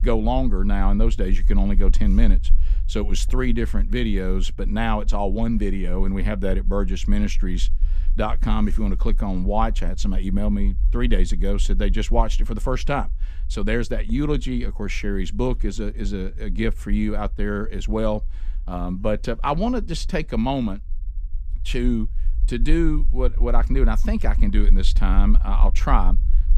go longer now in those days you can only go 10 minutes. So it was three different videos, but now it's all one video and we have that at Burgess Ministries com, if you want to click on watch, I had somebody email me three days ago said they just watched it for the first time. So there's that eulogy. Of course, Sherry's book is a is a, a gift for you out there as well. Um, but uh, I want to just take a moment to to do what what I can do, and I think I can do it in this time. Uh, I'll try.